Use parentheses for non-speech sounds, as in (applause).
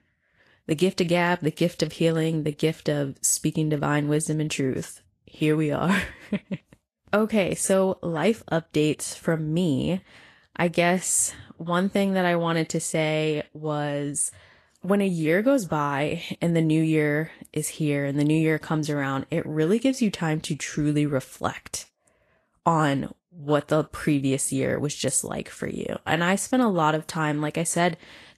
the gift of gab, the gift of healing, the gift of speaking divine wisdom and truth. Here we are. (laughs) okay, so life updates from me. I guess one thing that I wanted to say was when a year goes by and the new year is here and the new year comes around it really gives you time to truly reflect on what the previous year was just like for you. And I spent a lot of time like I said